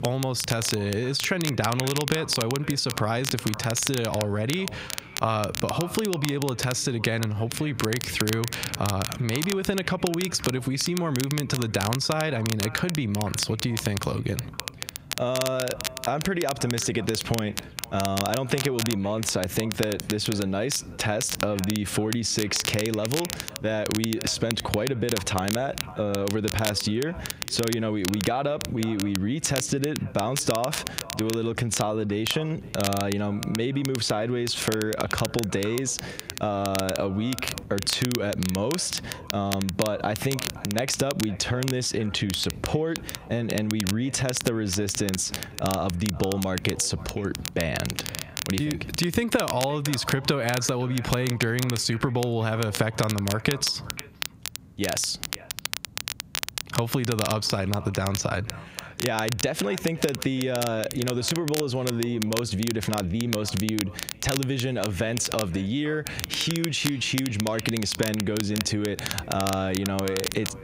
almost tested it. It's trending down a little bit, so I wouldn't be surprised if we tested it already. Uh, but hopefully, we'll be able to test it again and hopefully break through uh, maybe within a couple of weeks. But if we see more movement to the downside, I mean, it could be months. What do you think, Logan? Uh, I'm pretty optimistic at this point. Uh, I don't think it will be months. I think that this was a nice test of the 46k level that we spent quite a bit of time at uh, over the past year. So you know, we, we got up, we we retested it, bounced off, do a little consolidation, uh, you know, maybe move sideways for a couple days uh, a week or two at most. Um, but I think next up, we turn this into support and and we retest the resistance. Uh, of the bull market support band. What do you do think? You, do you think that all of these crypto ads that will be playing during the super bowl will have an effect on the markets? Yes. Hopefully to the upside, not the downside. Yeah. I definitely think that the, uh, you know, the super bowl is one of the most viewed, if not the most viewed television events of the year, huge, huge, huge marketing spend goes into it. Uh, you know, it's, it,